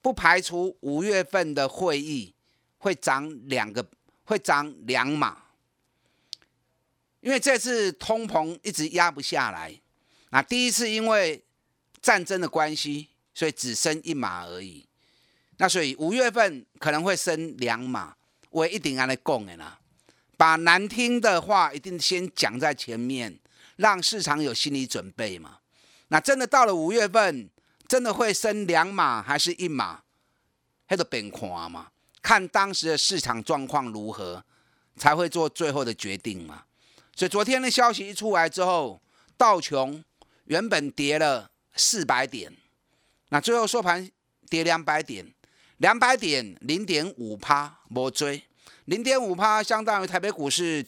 不排除五月份的会议会涨两个，会涨两码，因为这次通膨一直压不下来，第一次因为战争的关系，所以只升一码而已，那所以五月份可能会升两码，我一定要来讲的啦。把难听的话一定先讲在前面，让市场有心理准备嘛。那真的到了五月份，真的会升两码还是一码，还得变看嘛，看当时的市场状况如何，才会做最后的决定嘛。所以昨天的消息一出来之后，道琼原本跌了四百点，那最后收盘跌两百点，两百点零点五趴无追。0.5%零点五趴，相当于台北股市